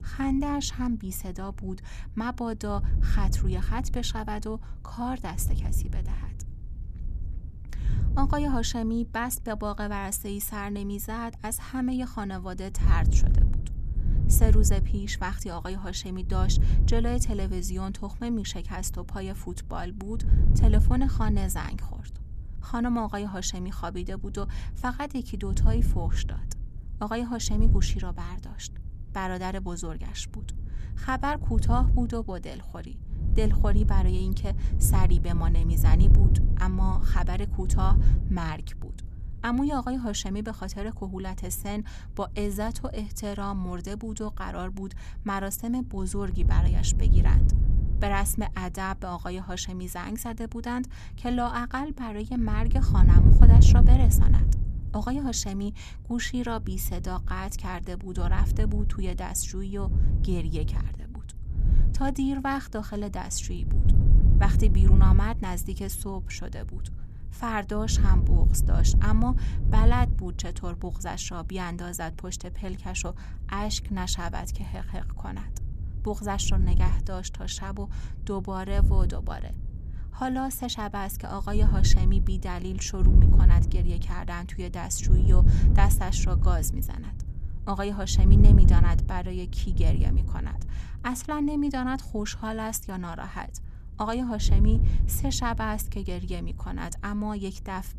خندهاش هم بی صدا بود مبادا خط روی خط بشود و کار دست کسی بدهد آقای هاشمی بس به باغ ورسه ای سر نمیزد از همه خانواده ترد شده بود سه روز پیش وقتی آقای هاشمی داشت جلوی تلویزیون تخمه می شکست و پای فوتبال بود تلفن خانه زنگ خورد خانم آقای هاشمی خوابیده بود و فقط یکی دوتایی فوش داد آقای هاشمی گوشی را برداشت برادر بزرگش بود. خبر کوتاه بود و با دلخوری. دلخوری برای اینکه سری به ما نمیزنی بود اما خبر کوتاه مرگ بود. عموی آقای هاشمی به خاطر کهولت سن با عزت و احترام مرده بود و قرار بود مراسم بزرگی برایش بگیرند. به رسم ادب به آقای هاشمی زنگ زده بودند که لاعقل برای مرگ خانمو خودش را برساند. آقای هاشمی گوشی را بی صدا قطع کرده بود و رفته بود توی دستشویی و گریه کرده بود. تا دیر وقت داخل دستشویی بود. وقتی بیرون آمد نزدیک صبح شده بود. فرداش هم بغز داشت اما بلد بود چطور بغزش را بی پشت پلکش و اشک نشود که حق کند. بغزش را نگه داشت تا شب و دوباره و دوباره. حالا سه شب است که آقای هاشمی بی دلیل شروع می کند گریه کردن توی دستشویی و دستش را گاز می زند. آقای هاشمی نمی داند برای کی گریه می کند. اصلا نمی داند خوشحال است یا ناراحت. آقای هاشمی سه شب است که گریه می کند اما یک